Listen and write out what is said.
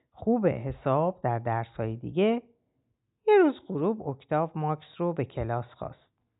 خوب حساب در درس های دیگه یه روز غروب اکتاف ماکس رو به کلاس خواست.